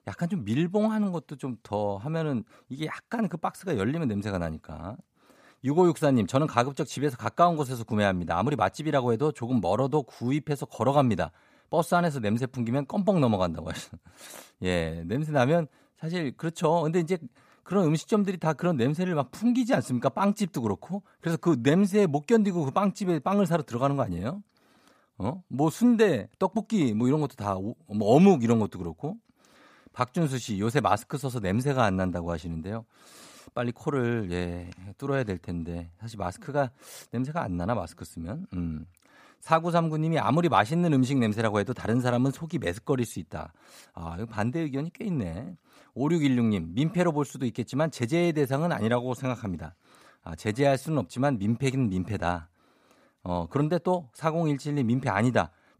약간 좀 밀봉하는 것도 좀더 하면은 이게 약간 그 박스가 열리면 냄새가 나니까 6 5 6사님 저는 가급적 집에서 가까운 곳에서 구매합니다. 아무리 맛집이라고 해도 조금 멀어도 구입해서 걸어갑니다. 버스 안에서 냄새 풍기면 껌뻑 넘어간다고 해서. 예 냄새 나면 사실 그렇죠. 근데 이제 그런 음식점들이 다 그런 냄새를 막 풍기지 않습니까? 빵집도 그렇고 그래서 그 냄새 못 견디고 그 빵집에 빵을 사러 들어가는 거 아니에요? 어뭐 순대 떡볶이 뭐 이런 것도 다뭐 어묵 이런 것도 그렇고? 박준수 씨, 요새 마스크 써서 냄새가 안 난다고 하시는데요. 빨리 코를 예, 뚫어야 될 텐데. 사실 마스크가 냄새가 안 나나 마스크 쓰면? 사구삼구님이 음. 아무리 맛있는 음식 냄새라고 해도 다른 사람은 속이 메슥거릴 수 있다. 아, 반대 의견이 꽤 있네. 오6일6님 민폐로 볼 수도 있겠지만 제재의 대상은 아니라고 생각합니다. 아, 제재할 수는 없지만 민폐는 민폐다. 어, 그런데 또 사공일칠님, 민폐 아니다.